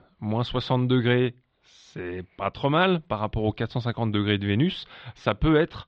moins 60 degrés, c'est pas trop mal par rapport aux 450 degrés de Vénus. Ça peut être